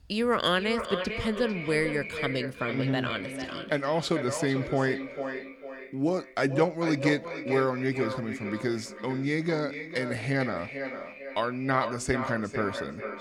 you were honest but it depends on where you're coming from with mm-hmm. that honesty and also at the same point what i don't really get where onyeka was coming from because onyeka and hannah are not the same kind of person